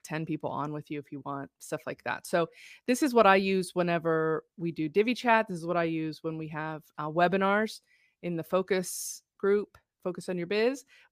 ten people on with you if you want stuff like that. So this is what I use whenever we do Divi Chat. This is what I use when we have our webinars in the focus group. Focus on your biz.